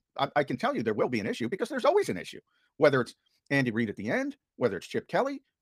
I, I can tell you there will be an issue because there's always an issue, whether it's Andy Reid at the end, whether it's Chip Kelly,